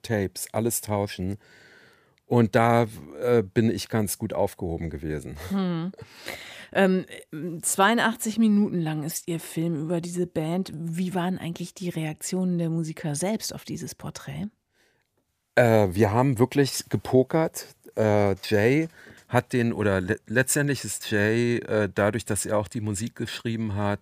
Tapes, alles tauschen. Und da äh, bin ich ganz gut aufgehoben gewesen. Hm. Ähm, 82 Minuten lang ist Ihr Film über diese Band. Wie waren eigentlich die Reaktionen der Musiker selbst auf dieses Porträt? Äh, Wir haben wirklich gepokert. Äh, Jay hat den, oder letztendlich ist Jay äh, dadurch, dass er auch die Musik geschrieben